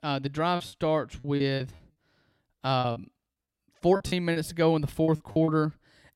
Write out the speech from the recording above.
uh, the drive starts with um, 14 minutes ago in the fourth quarter.